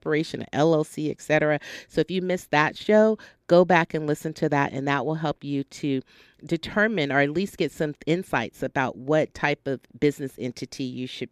an LLC, etc.? So if you missed that show, go back and listen to that, and that will help you to determine or at least get some insights about what type of business entity you